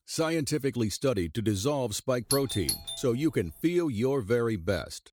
scientifically studied to dissolve spike protein so you can feel your very best.